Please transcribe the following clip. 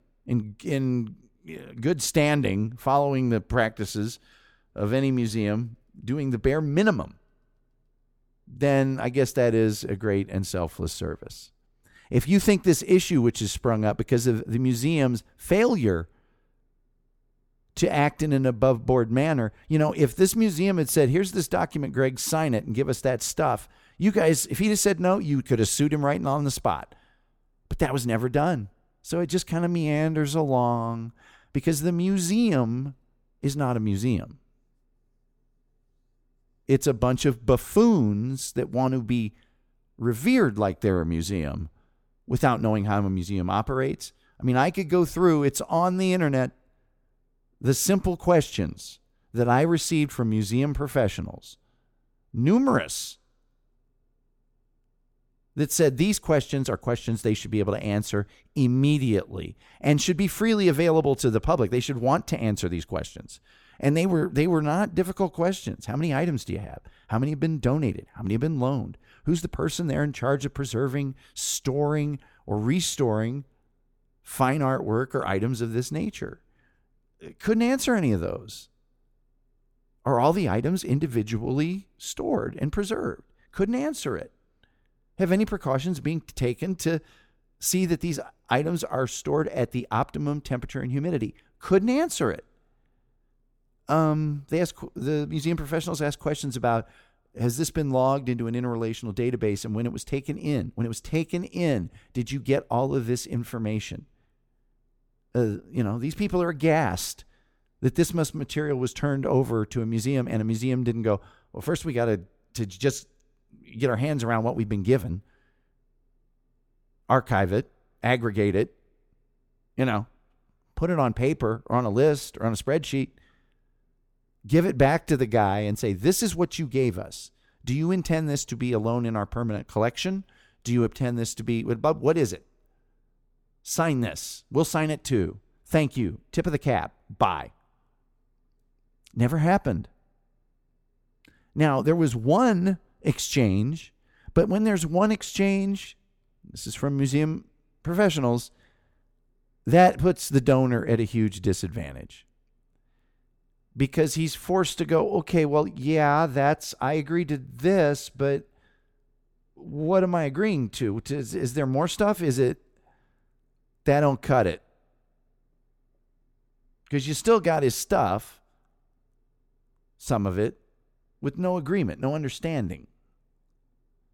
in, in good standing, following the practices of any museum, doing the bare minimum, then I guess that is a great and selfless service. If you think this issue, which has is sprung up because of the museum's failure to act in an above board manner, you know, if this museum had said, Here's this document, Greg, sign it and give us that stuff. You guys, if he'd have said no, you could have sued him right on the spot. But that was never done. So it just kind of meanders along. Because the museum is not a museum. It's a bunch of buffoons that want to be revered like they're a museum without knowing how a museum operates. I mean, I could go through, it's on the internet, the simple questions that I received from museum professionals, numerous that said these questions are questions they should be able to answer immediately and should be freely available to the public they should want to answer these questions and they were they were not difficult questions how many items do you have how many have been donated how many have been loaned who's the person there in charge of preserving storing or restoring fine artwork or items of this nature couldn't answer any of those are all the items individually stored and preserved couldn't answer it have any precautions being taken to see that these items are stored at the optimum temperature and humidity? Couldn't answer it. Um, they ask, the museum professionals asked questions about has this been logged into an interrelational database? And when it was taken in, when it was taken in, did you get all of this information? Uh, you know, these people are aghast that this must material was turned over to a museum and a museum didn't go, well, first we gotta to just get our hands around what we've been given archive it aggregate it you know put it on paper or on a list or on a spreadsheet give it back to the guy and say this is what you gave us do you intend this to be alone in our permanent collection do you intend this to be what is it sign this we'll sign it too thank you tip of the cap bye never happened now there was one Exchange. But when there's one exchange, this is from museum professionals, that puts the donor at a huge disadvantage. Because he's forced to go, okay, well, yeah, that's, I agree to this, but what am I agreeing to? Is, is there more stuff? Is it, that don't cut it? Because you still got his stuff, some of it, with no agreement, no understanding.